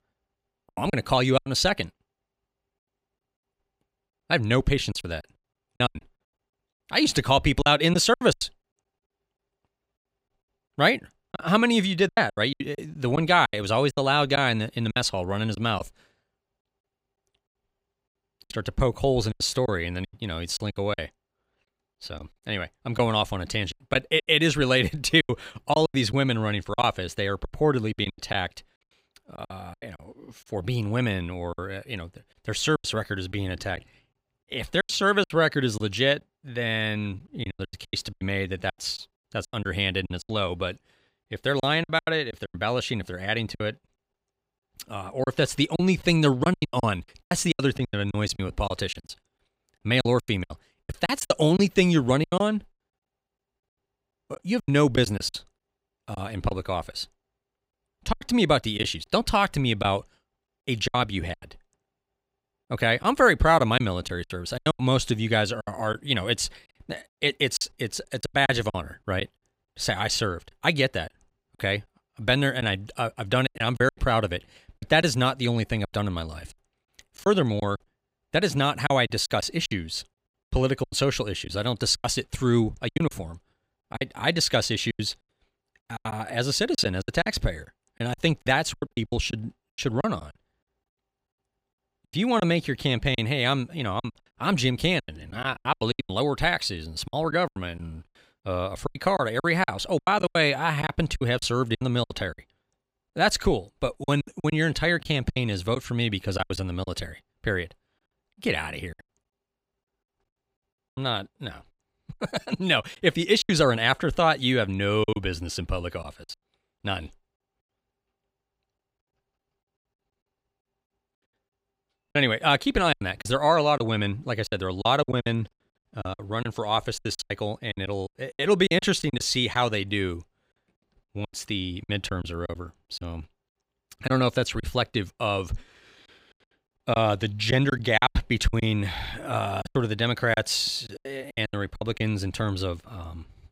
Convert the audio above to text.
Oh, I'm going to call you out in a second. I have no patience for that. None. I used to call people out in the service. Right? How many of you did that, right? You the one guy, it was always the loud guy in the in the mess hall running his mouth. Start to poke holes in his story and then he you know, he'd slink away. So anyway, I'm going off on a tangent, but it, it is related to all of these women running for office. They are purportedly being attacked uh, you know for being women or uh, you know th- their service record is being attacked. If their service record is legit, then you know there's a case to be made that' that's, that's underhanded and it's low. But if they're lying about it, if they're embellishing, if they're adding to it, uh, or if that's the only thing they're running on, that's the other thing that annoys me with politicians, male or female. If that's the only thing you're running on, you have no business uh, in public office. Talk to me about the issues. Don't talk to me about a job you had. Okay, I'm very proud of my military service. I know most of you guys are. Are you know it's it, it's it's it's a badge of honor, right? Say I served. I get that. Okay, I've been there and I, I I've done it and I'm very proud of it. But that is not the only thing I've done in my life. Furthermore, that is not how I discuss issues political and social issues i don't discuss it through a uniform i, I discuss issues uh, as a citizen as a taxpayer and i think that's what people should should run on if you want to make your campaign hey i'm you know i'm I'm jim cannon and i, I believe in lower taxes and smaller government and uh, a free car to every house oh by the way i happen to have served in the military that's cool but when, when your entire campaign is vote for me because i was in the military period get out of here not no, no. If the issues are an afterthought, you have no business in public office, none. But anyway, uh, keep an eye on that because there are a lot of women. Like I said, there are a lot of women uh, running for office this cycle, and it'll it'll be interesting to see how they do once the midterms are over. So I don't know if that's reflective of. Uh, the gender gap between uh, sort of the Democrats and the Republicans, in terms of, um,